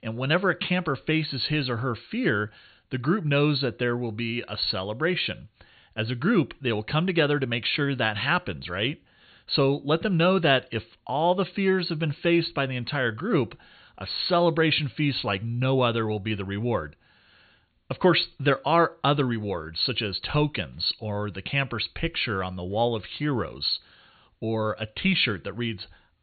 And whenever a camper faces his or her fear, the group knows that there will be a celebration. As a group, they will come together to make sure that happens, right? So let them know that if all the fears have been faced by the entire group, a celebration feast like no other will be the reward of course there are other rewards such as tokens or the camper's picture on the wall of heroes or a t-shirt that reads